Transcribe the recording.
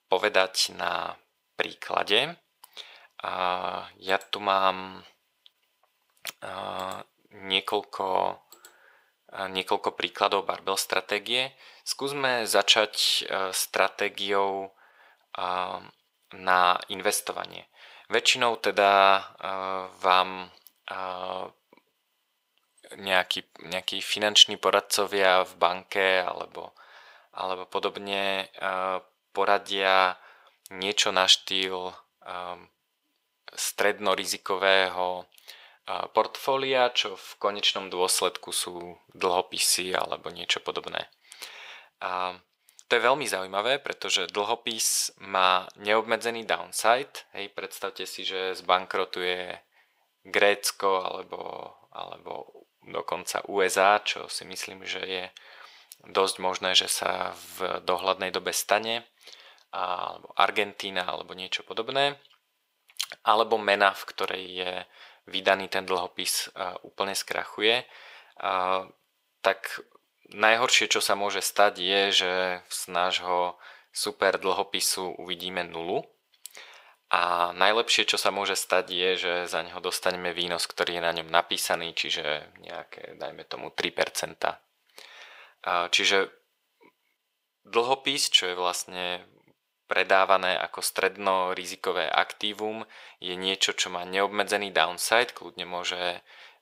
povedať na príklade. Ja tu mám niekoľko, niekoľko príkladov barbel stratégie. Skúsme začať stratégiou na investovanie. Väčšinou teda vám nejakí finanční poradcovia v banke alebo, alebo podobne poradia niečo na štýl stredno rizikového portfólia, čo v konečnom dôsledku sú dlhopisy alebo niečo podobné. A to je veľmi zaujímavé, pretože dlhopis má neobmedzený downside. Hej, predstavte si, že zbankrotuje Grécko alebo alebo dokonca USA, čo si myslím, že je dosť možné, že sa v dohľadnej dobe stane, alebo Argentína alebo niečo podobné, alebo mena, v ktorej je vydaný ten dlhopis, úplne skrachuje, tak najhoršie, čo sa môže stať, je, že z nášho super dlhopisu uvidíme nulu a najlepšie, čo sa môže stať, je, že za neho dostaneme výnos, ktorý je na ňom napísaný, čiže nejaké, dajme tomu, 3%. Čiže dlhopis, čo je vlastne predávané ako stredno rizikové aktívum, je niečo, čo má neobmedzený downside, kľudne môže